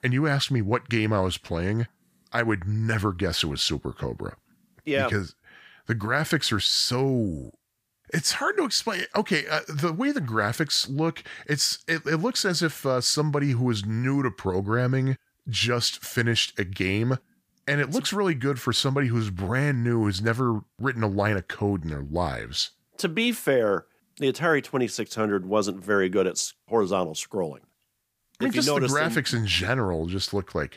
and you asked me what game I was playing, I would never guess it was Super Cobra. Yeah. Because the graphics are so it's hard to explain. Okay, uh, the way the graphics look, it's it, it looks as if uh, somebody who is new to programming just finished a game and it it's looks really good for somebody who's brand new who's never written a line of code in their lives. To be fair, the Atari 2600 wasn't very good at horizontal scrolling. If I mean, just you just the graphics the, in general just look like,